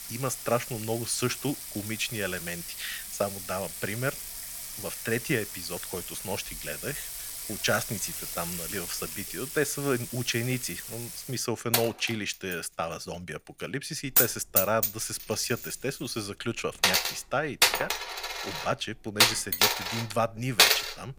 има страшно много също комични елементи. Само давам пример. В третия епизод, който с нощи гледах, участниците там нали, в събитието, те са ученици. В смисъл в едно училище става зомби апокалипсис и те се стараят да се спасят. Естествено се заключва в някакви стаи и така. Обаче, понеже седят един-два дни вече там,